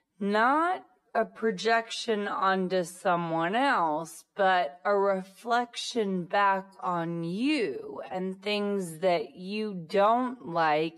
not a projection onto someone else, but a reflection back on you and things that you don't